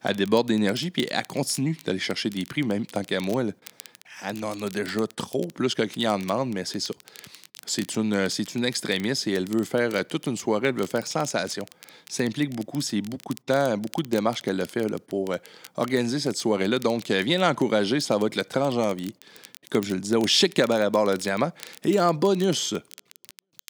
déborde d'énergie puis elle continue d'aller chercher des prix, même tant qu'à moi. Là. Elle ah, en a déjà trop, plus qu'un client demande, mais c'est ça. C'est une, c'est une extrémiste et elle veut faire toute une soirée, elle veut faire sensation. Ça implique beaucoup, c'est beaucoup de temps, beaucoup de démarches qu'elle a fait là, pour euh, organiser cette soirée-là. Donc, viens l'encourager, ça va être le 30 janvier. Et comme je le disais, au oh, chic cabaret à bord, le diamant. Et en bonus,